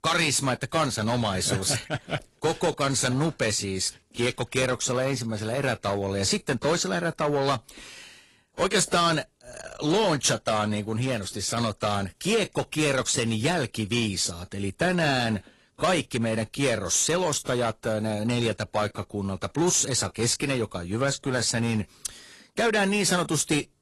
karisma että kansanomaisuus. Koko kansan nupe siis kiekkokierroksella ensimmäisellä erätauolla ja sitten toisella erätauolla oikeastaan launchataan, niin kuin hienosti sanotaan, kiekkokierroksen jälkiviisaat. Eli tänään kaikki meidän kierrosselostajat neljältä paikkakunnalta plus Esa Keskinen, joka on Jyväskylässä, niin käydään niin sanotusti